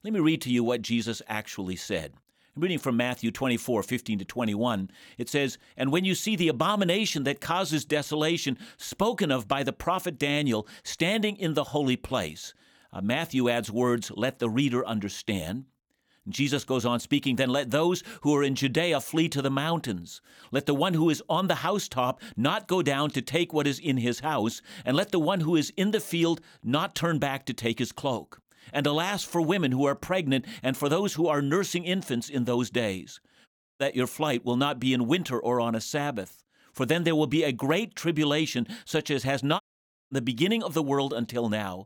let me read to you what jesus actually said. I'm reading from matthew 24 15 to 21 it says and when you see the abomination that causes desolation spoken of by the prophet daniel standing in the holy place uh, matthew adds words let the reader understand. Jesus goes on speaking, Then let those who are in Judea flee to the mountains. Let the one who is on the housetop not go down to take what is in his house, and let the one who is in the field not turn back to take his cloak. And alas for women who are pregnant and for those who are nursing infants in those days, that your flight will not be in winter or on a Sabbath, for then there will be a great tribulation, such as has not from the beginning of the world until now,